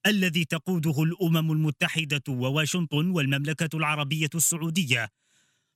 الذي تقوده الأمم المتحدة وواشنطن والمملكة العربية السعودية.